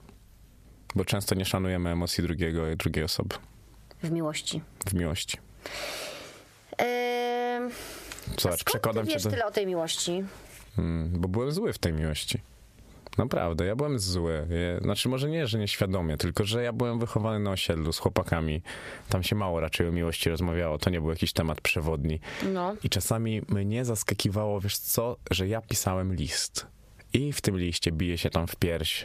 bo często nie szanujemy emocji drugiego i drugiej osoby. W miłości. W miłości. Y- nie ty wiesz te... tyle o tej miłości. Hmm, bo byłem zły w tej miłości. Naprawdę, ja byłem zły. Je... Znaczy może nie, że nieświadomie, tylko że ja byłem wychowany na osiedlu z chłopakami. Tam się mało raczej o miłości rozmawiało. To nie był jakiś temat przewodni. No. I czasami mnie zaskakiwało, wiesz, co, że ja pisałem list. I w tym liście bije się tam w pierś,